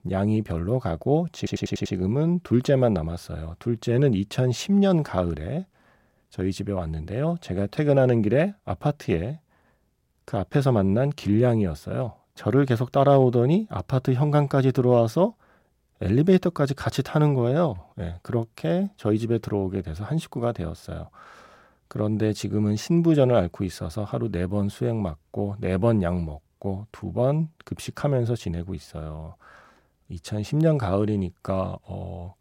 양이 별로 가고, 지금은 둘째만 남았어요. 둘째는 2010년 가을에 저희 집에 왔는데요. 제가 퇴근하는 길에 아파트에 그 앞에서 만난 길냥이었어요 저를 계속 따라오더니, 아파트 현관까지 들어와서 엘리베이터까지 같이 타는 거예요. 네, 그렇게 저희 집에 들어오게 돼서 한 식구가 되었어요. 그런데 지금은 신부전을 앓고 있어서 하루 네번 수행 맞고, 네번약 먹고, 두번 급식하면서 지내고 있어요. 2010년 가을이니까, 어,